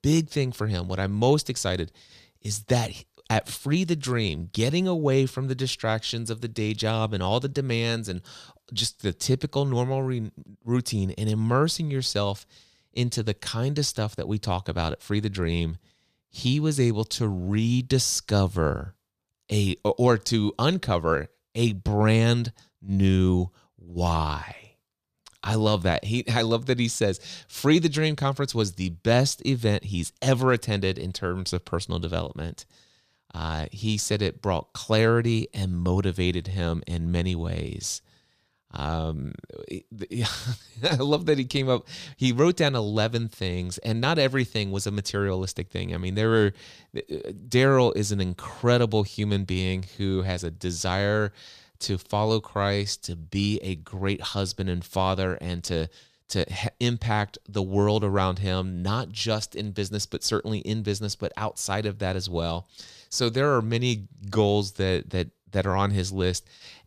big thing for him, what I'm most excited, is that at free the dream, getting away from the distractions of the day job and all the demands and just the typical normal re- routine, and immersing yourself into the kind of stuff that we talk about at free the dream, he was able to rediscover a or to uncover a brand new why. I love that he. I love that he says free the dream conference was the best event he's ever attended in terms of personal development. Uh, he said it brought clarity and motivated him in many ways. Um, I love that he came up. He wrote down eleven things, and not everything was a materialistic thing. I mean, there were. Daryl is an incredible human being who has a desire to follow christ to be a great husband and father and to, to ha- impact the world around him not just in business but certainly in business but outside of that as well so there are many goals that, that, that are on his list